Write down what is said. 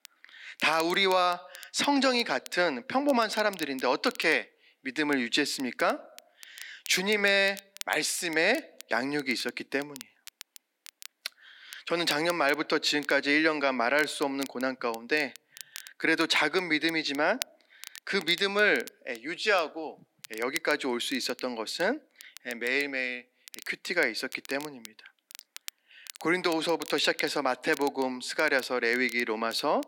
다 우리와 성정이 같은 평범한 사람들인데 어떻게 믿음을 유지했습니까? 주님의 말씀에 양육이 있었기 때문이에요. 저는 작년 말부터 지금까지 1년간 말할 수 없는 고난 가운데 그래도 작은 믿음이지만 그 믿음을 유지하고 여기까지 올수 있었던 것은 매일매일 큐티가 있었기 때문입니다. 고린도후서부터 시작해서 마태복음, 스가랴서, 레위기, 로마서,